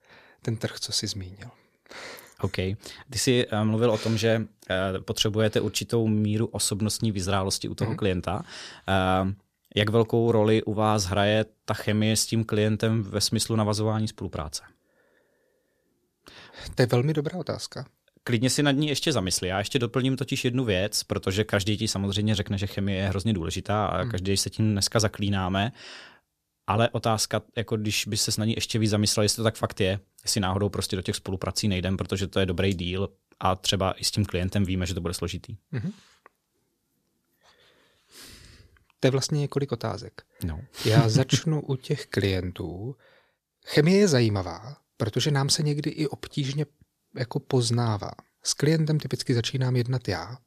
ten trh, co si zmínil. OK. Ty jsi mluvil o tom, že potřebujete určitou míru osobnostní vyzrálosti u toho mhm. klienta. Jak velkou roli u vás hraje ta chemie s tím klientem ve smyslu navazování spolupráce? To je velmi dobrá otázka. Klidně si nad ní ještě zamyslí. Já ještě doplním totiž jednu věc, protože každý ti samozřejmě řekne, že chemie je hrozně důležitá a každý se tím dneska zaklínáme. Ale otázka, jako když by se s ní ještě víc zamyslel, jestli to tak fakt je, jestli náhodou prostě do těch spoluprací nejdem, protože to je dobrý díl a třeba i s tím klientem víme, že to bude složitý. Mhm. To je vlastně několik otázek. No. Já začnu u těch klientů. Chemie je zajímavá, protože nám se někdy i obtížně jako poznává. S klientem typicky začínám jednat já